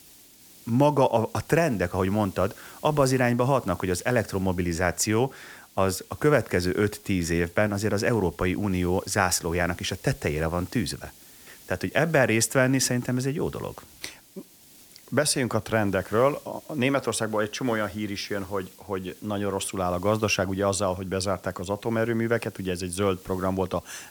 maga a trendek, ahogy mondtad, abba az irányba hatnak, hogy az elektromobilizáció az a következő öt-tíz évben azért az Európai Unió zászlójának is a tetejére van tűzve. Tehát, hogy ebben részt venni, szerintem ez egy jó dolog. Beszéljünk a trendekről. A Németországban egy csomó olyan hír is jön, hogy, hogy nagyon rosszul áll a gazdaság, ugye azzal, hogy bezárták az atomerőműveket, ugye ez egy zöld program volt a